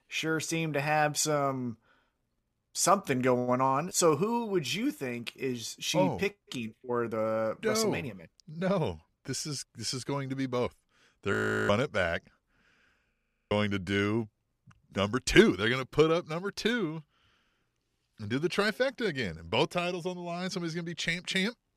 sure seem to have some something going on. So who would you think is she oh, picking for the no, WrestleMania? Match? No this is this is going to be both they're run it back going to do number two they're going to put up number two and do the trifecta again and both titles on the line somebody's going to be champ champ